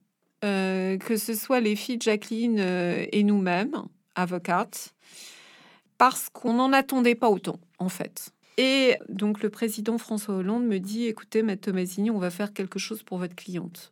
que ce soit les filles de Jacqueline euh, et nous-mêmes, avocates, parce qu'on n'en attendait pas autant, en fait. Et donc, le président François Hollande me dit Écoutez, Maître Tomasini, on va faire quelque chose pour votre cliente.